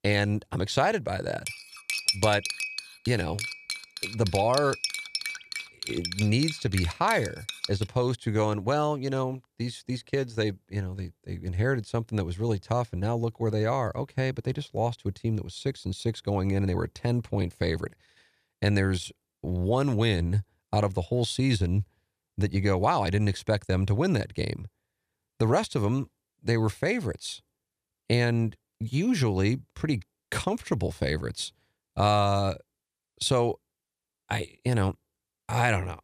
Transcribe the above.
And I'm excited by that. But, you know, the bar it needs to be higher as opposed to going well you know these these kids they you know they, they inherited something that was really tough and now look where they are okay but they just lost to a team that was six and six going in and they were a ten point favorite and there's one win out of the whole season that you go wow i didn't expect them to win that game the rest of them they were favorites and usually pretty comfortable favorites uh so i you know i don't know